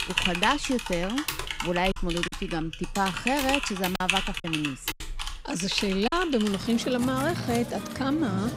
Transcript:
חדש יותר, ואולי ההתמודדות היא גם טיפה אחרת, שזה המאבק הפמיניסטי. אז השאלה במונחים של המערכת, עד כמה